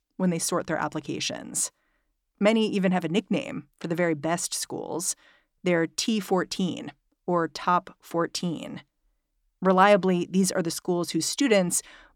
when they sort their applications? Many even have a nickname for the very best schools. They're T14 or Top 14. Reliably, these are the schools whose students